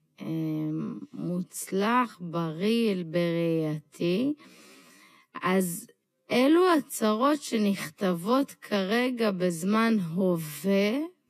מוצלח, בריא, בראייתי, אז אלו הצהרות שנכתבות כרגע בזמן הווה,